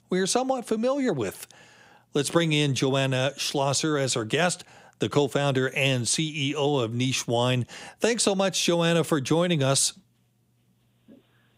we are somewhat familiar with. Let's bring in Joanna Schlosser as our guest, the co-founder and CEO of Niche Wine. Thanks so much, Joanna, for joining us.